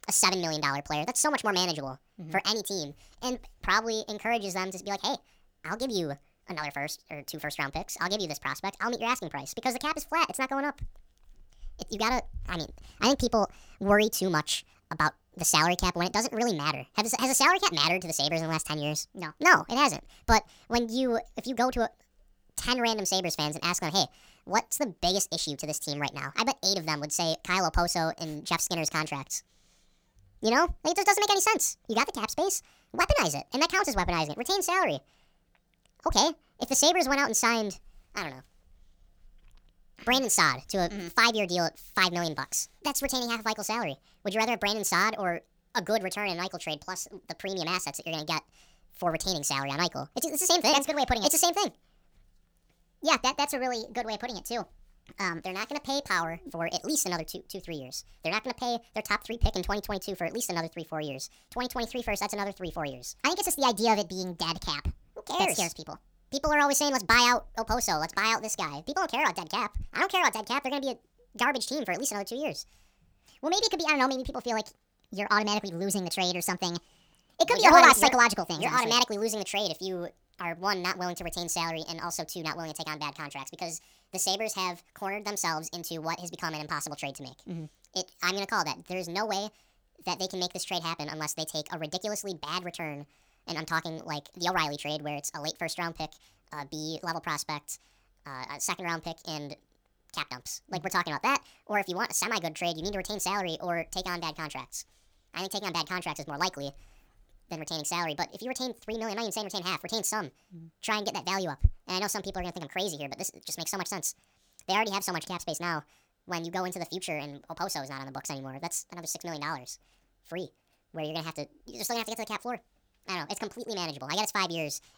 a seven million dollar player, that's so much more manageable mm-hmm. for any team, and probably encourages them to be like, "Hey, I'll give you." Another first or two first round picks. I'll give you this prospect. I'll meet your asking price because the cap is flat. It's not going up. It, you gotta, I mean, I think people worry too much about the salary cap when it doesn't really matter. Have, has the salary cap mattered to the Sabres in the last 10 years? No. No, it hasn't. But when you, if you go to a, 10 random Sabres fans and ask them, hey, What's the biggest issue to this team right now? I bet 8 of them would say Kyle Oposo and Jeff Skinner's contracts. You know? Like it just doesn't make any sense. You got the cap space, weaponize it. And that counts as weaponizing it. Retain salary. Okay, if the Sabres went out and signed I don't know Brandon Saad to a 5-year mm-hmm. deal at 5 million bucks. That's retaining half of Eichel's salary. Would you rather have Brandon Saad or a good return in an Eichel trade plus the premium assets that you're going to get for retaining salary on Eichel? It's, it's the same thing. That's a good way of putting it. It's the same thing. Yeah, that, that's a really good way of putting it too. Um, They're not going to pay Power for at least another two two three years. They're not going to pay their top three pick in 2022 for at least another three four years. 2023 first, that's another three, four years. I think it's just the idea of it being dead cap. Who cares? That scares people. People are always saying, let's buy out Oposo. Let's buy out this guy. People don't care about dead cap. I don't care about dead cap. They're going to be a garbage team for at least another two years. Well, maybe it could be, I don't know, maybe people feel like you're automatically losing the trade or something. It could well, be a automa- whole lot of psychological you're, things. You're honestly. automatically losing the trade if you – are one not willing to retain salary, and also two not willing to take on bad contracts because the Sabers have cornered themselves into what has become an impossible trade to make. Mm-hmm. It I'm gonna call that there's no way that they can make this trade happen unless they take a ridiculously bad return, and I'm talking like the O'Reilly trade where it's a late first round pick, a B level prospect. Uh, a second round pick and cap dumps like we're talking about that or if you want a semi-good trade you need to retain salary or take on bad contracts i think taking on bad contracts is more likely than retaining salary but if you retain 3 million i'm not even saying retain half retain some try and get that value up and i know some people are going to think i'm crazy here but this just makes so much sense they already have so much cap space now when you go into the future and oposo is not on the books anymore that's another six million dollars free where you're gonna have to you're still gonna have to get to the cap floor i don't know it's completely manageable i get it's five years